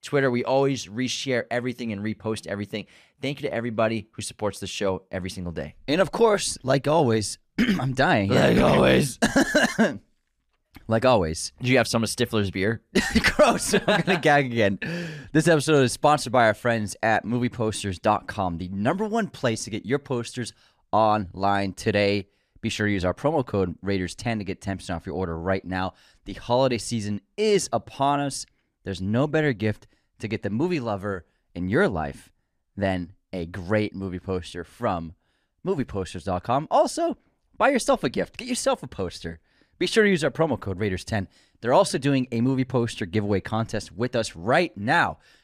Twitter. We always reshare everything and repost everything. Thank you to everybody who supports the show every single day. And of course, like always, I'm dying. Like yeah. always. Like always, do you have some of Stifler's beer? Gross! I'm gonna gag again. This episode is sponsored by our friends at MoviePosters.com, the number one place to get your posters online today. Be sure to use our promo code Raiders10 to get 10 percent off your order right now. The holiday season is upon us. There's no better gift to get the movie lover in your life than a great movie poster from MoviePosters.com. Also, buy yourself a gift. Get yourself a poster. Be sure to use our promo code Raiders10. They're also doing a movie poster giveaway contest with us right now.